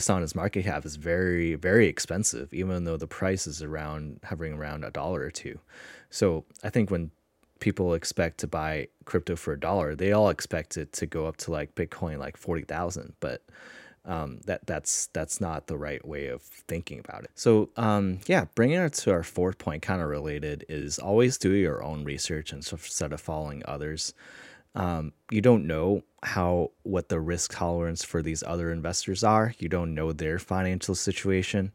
on its market cap is very very expensive even though the price is around hovering around a dollar or two so i think when people expect to buy crypto for a dollar they all expect it to go up to like bitcoin like 40,000 but um, that that's, that's not the right way of thinking about it. So um, yeah, bringing it to our fourth point kind of related is always do your own research. And so instead of following others, um, you don't know how, what the risk tolerance for these other investors are. You don't know their financial situation